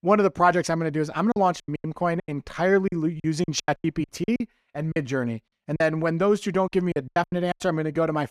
One of the projects I'm gonna do is I'm gonna launch a meme coin entirely using ChatGPT and Midjourney. And then when those two don't give me a definite answer, I'm gonna to go to my